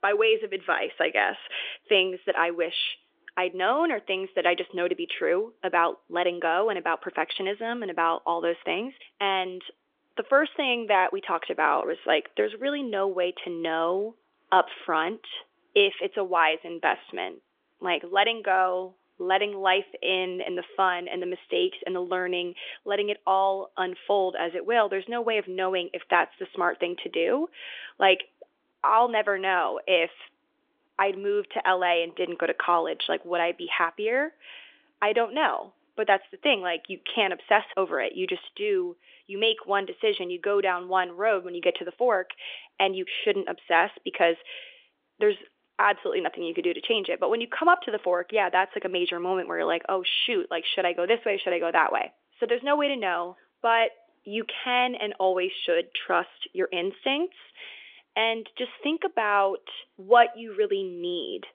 by ways of advice i guess things that i wish i'd known or things that i just know to be true about letting go and about perfectionism and about all those things and the first thing that we talked about was like there's really no way to know up front if it's a wise investment like letting go letting life in and the fun and the mistakes and the learning letting it all unfold as it will there's no way of knowing if that's the smart thing to do like I'll never know if I'd moved to LA and didn't go to college. Like, would I be happier? I don't know. But that's the thing. Like, you can't obsess over it. You just do, you make one decision. You go down one road when you get to the fork, and you shouldn't obsess because there's absolutely nothing you could do to change it. But when you come up to the fork, yeah, that's like a major moment where you're like, oh, shoot. Like, should I go this way? Should I go that way? So there's no way to know. But you can and always should trust your instincts and just think about what you really need